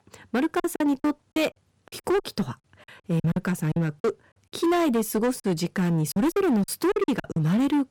丸川さんにとって飛行機とは、えー、丸川さん曰く機内で過ごす時間にそれぞれのストーリーが生まれる